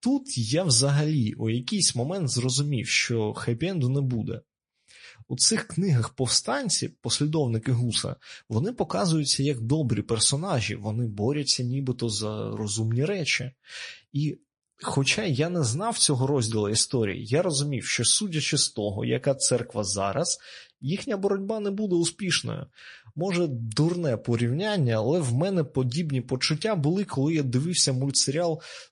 тут я взагалі у якийсь момент зрозумів, що енду не буде. У цих книгах повстанці, послідовники гуса, вони показуються як добрі персонажі, вони борються нібито за розумні речі. І хоча я не знав цього розділу історії, я розумів, що, судячи з того, яка церква зараз, їхня боротьба не буде успішною. Може, дурне порівняння, але в мене подібні почуття були, коли я дивився мультсеріал